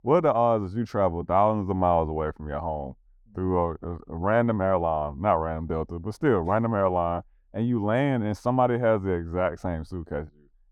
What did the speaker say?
What are the odds that you travel thousands of miles away from your home through a, a random airline, not random Delta, but still a random airline, and you land and somebody has the exact same suitcase?